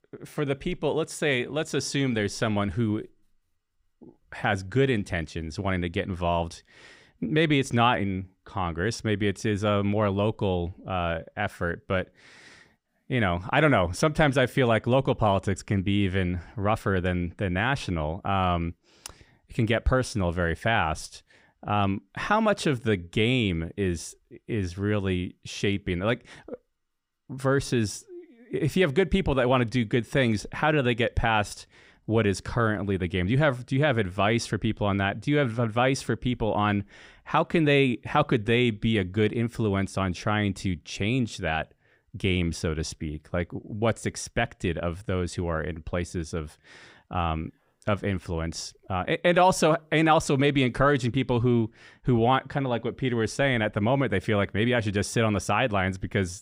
for the people, let's say, let's assume there's someone who has good intentions, wanting to get involved. Maybe it's not in Congress. Maybe it is a more local uh, effort. But you know, I don't know. Sometimes I feel like local politics can be even rougher than the national. Um, it can get personal very fast. Um, how much of the game is is really shaping, like versus? If you have good people that want to do good things, how do they get past what is currently the game? do you have do you have advice for people on that? Do you have advice for people on how can they how could they be a good influence on trying to change that game, so to speak like what's expected of those who are in places of um, of influence uh, and also and also maybe encouraging people who who want kind of like what Peter was saying at the moment they feel like maybe I should just sit on the sidelines because